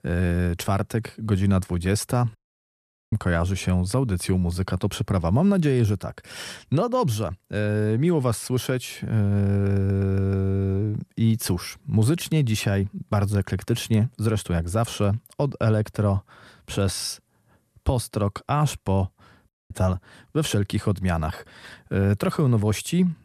Czwartek, godzina 20. kojarzy się z audycją. Muzyka to przeprawa. Mam nadzieję, że tak. No dobrze. Miło Was słyszeć. I cóż. Muzycznie dzisiaj bardzo eklektycznie. Zresztą jak zawsze. Od elektro przez Postrok aż po metal we wszelkich odmianach trochę nowości